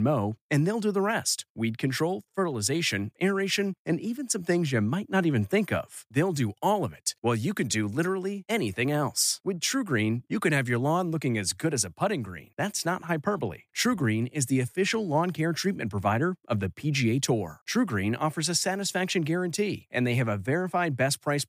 mow, and they'll do the rest: weed control, fertilization, aeration, and even some things you might not even think of. They'll do all of it, while well, you can do literally anything else. With True Green, you can have your lawn looking as good as a putting green. That's not hyperbole. True green is the official lawn care treatment provider of the PGA Tour. True green offers a satisfaction guarantee, and they have a verified best price